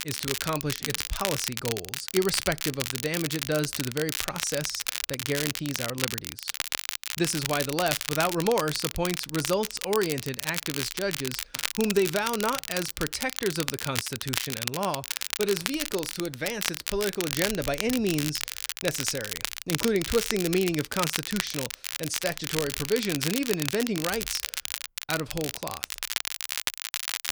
is to accomplish its policy goals irrespective of the damage it does to the very process that guarantees our liberties this is why the left without remorse appoints results oriented activist judges whom they vow not as protectors of the constitution and law but as vehicles to advance its political agenda by any means necessary including twisting the meaning of constitutional and statutory provisions and even inventing rights out of whole cloth